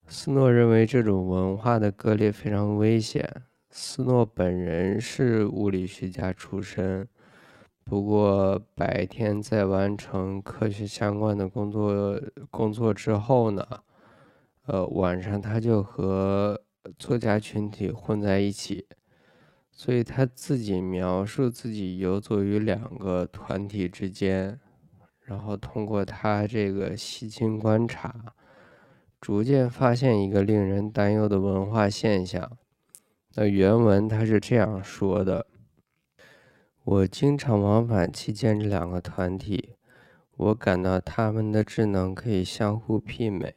斯诺认为这种文化的割裂非常危险。斯诺本人是物理学家出身，不过白天在完成科学相关的工作工作之后呢，呃，晚上他就和作家群体混在一起，所以他自己描述自己游走于两个团体之间，然后通过他这个细心观察，逐渐发现一个令人担忧的文化现象。那原文他是这样说的：“我经常往返期间这两个团体，我感到他们的智能可以相互媲